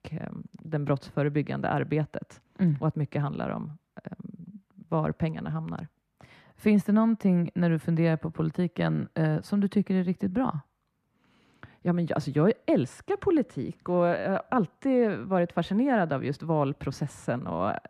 det brottsförebyggande arbetet mm. och att mycket handlar om eh, var pengarna hamnar. Finns det någonting när du funderar på politiken som du tycker är riktigt bra? Ja, men jag, alltså jag älskar politik och har alltid varit fascinerad av just valprocessen och